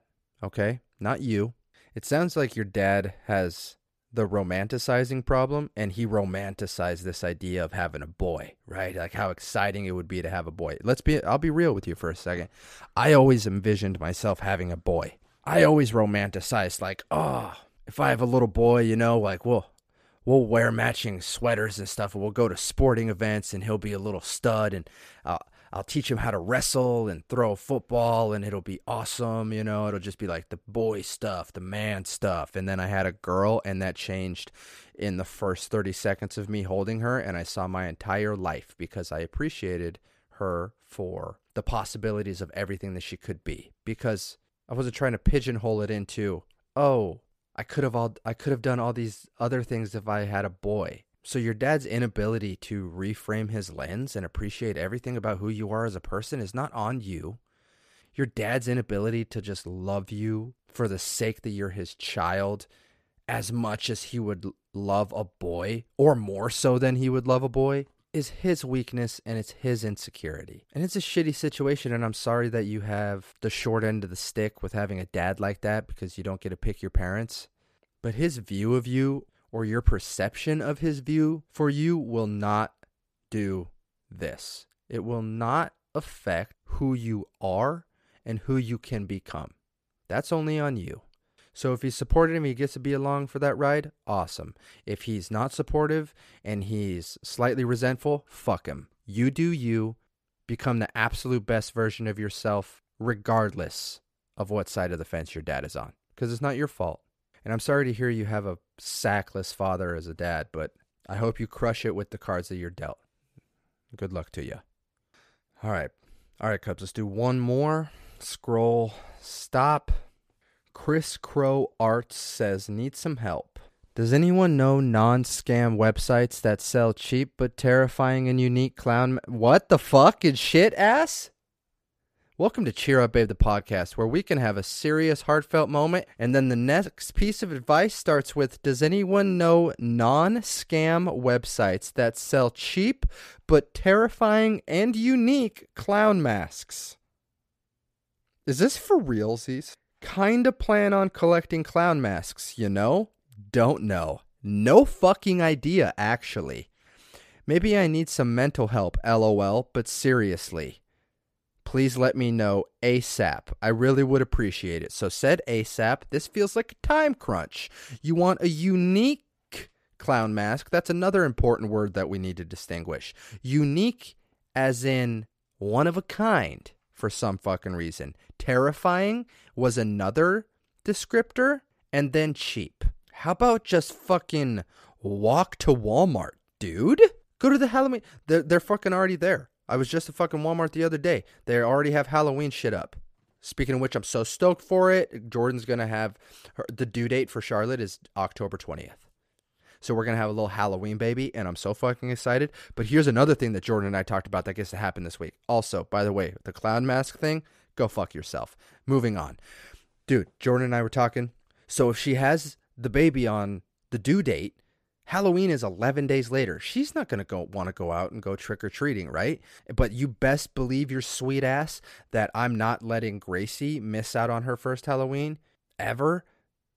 Okay. Not you. It sounds like your dad has the romanticizing problem and he romanticized this idea of having a boy, right? Like how exciting it would be to have a boy. Let's be, I'll be real with you for a second. I always envisioned myself having a boy i always romanticized like oh if i have a little boy you know like we'll, we'll wear matching sweaters and stuff and we'll go to sporting events and he'll be a little stud and I'll, I'll teach him how to wrestle and throw football and it'll be awesome you know it'll just be like the boy stuff the man stuff and then i had a girl and that changed in the first 30 seconds of me holding her and i saw my entire life because i appreciated her for the possibilities of everything that she could be because i wasn't trying to pigeonhole it into oh i could have all i could have done all these other things if i had a boy so your dad's inability to reframe his lens and appreciate everything about who you are as a person is not on you your dad's inability to just love you for the sake that you're his child as much as he would love a boy or more so than he would love a boy. Is his weakness and it's his insecurity. And it's a shitty situation. And I'm sorry that you have the short end of the stick with having a dad like that because you don't get to pick your parents. But his view of you or your perception of his view for you will not do this. It will not affect who you are and who you can become. That's only on you. So, if he's supported him, he gets to be along for that ride, awesome. If he's not supportive and he's slightly resentful, fuck him. You do you. Become the absolute best version of yourself, regardless of what side of the fence your dad is on. Because it's not your fault. And I'm sorry to hear you have a sackless father as a dad, but I hope you crush it with the cards that you're dealt. Good luck to you. All right. All right, Cubs, let's do one more. Scroll, stop. Chris Crow Arts says need some help. Does anyone know non-scam websites that sell cheap but terrifying and unique clown ma- What the fuck is shit ass? Welcome to Cheer Up Babe the podcast where we can have a serious heartfelt moment and then the next piece of advice starts with does anyone know non-scam websites that sell cheap but terrifying and unique clown masks. Is this for real, Kind of plan on collecting clown masks, you know? Don't know. No fucking idea, actually. Maybe I need some mental help, lol. But seriously, please let me know ASAP. I really would appreciate it. So, said ASAP, this feels like a time crunch. You want a unique clown mask? That's another important word that we need to distinguish. Unique, as in one of a kind, for some fucking reason. Terrifying. Was another descriptor and then cheap. How about just fucking walk to Walmart, dude? Go to the Halloween. They're, they're fucking already there. I was just at fucking Walmart the other day. They already have Halloween shit up. Speaking of which, I'm so stoked for it. Jordan's gonna have her, the due date for Charlotte is October 20th. So we're gonna have a little Halloween baby and I'm so fucking excited. But here's another thing that Jordan and I talked about that gets to happen this week. Also, by the way, the clown mask thing go fuck yourself. Moving on. Dude, Jordan and I were talking. So if she has the baby on the due date, Halloween is 11 days later. She's not going to go want to go out and go trick or treating, right? But you best believe your sweet ass that I'm not letting Gracie miss out on her first Halloween ever